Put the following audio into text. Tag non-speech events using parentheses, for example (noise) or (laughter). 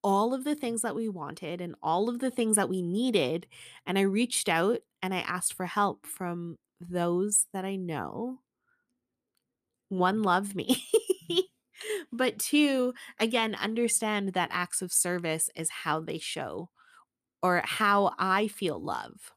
all of the things that we wanted and all of the things that we needed. And I reached out and I asked for help from those that I know. One, love me. (laughs) but two, again, understand that acts of service is how they show or how I feel love.